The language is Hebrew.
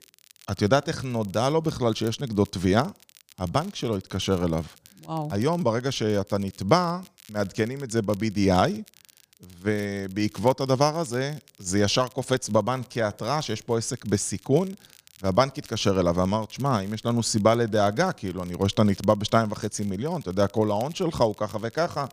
יודעת איך נודע לו בכלל שיש נגדו תביעה? הבנק שלו התקשר אליו. וואו. היום, ברגע שאתה נתבע, מעדכנים את זה ב-BDI, ובעקבות הדבר הזה, זה ישר קופץ בבנק כהתרעה שיש פה עסק בסיכון. והבנק התקשר אליו ואמר, תשמע, אם יש לנו סיבה לדאגה, כאילו, אני רואה שאתה נתבע ב-2.5 מיליון, אתה יודע, כל ההון שלך הוא ככה וככה,